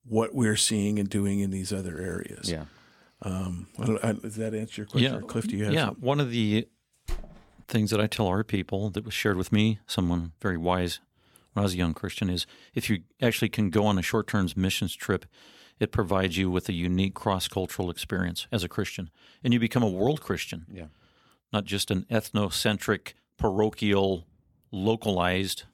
what we're seeing and doing in these other areas. Yeah, um, I don't, I, does that answer your question, yeah, or Cliff? Do you have? Yeah, some? one of the things that I tell our people that was shared with me, someone very wise when I was a young Christian, is if you actually can go on a short-term missions trip, it provides you with a unique cross-cultural experience as a Christian, and you become a world Christian, yeah. not just an ethnocentric. Parochial, localized,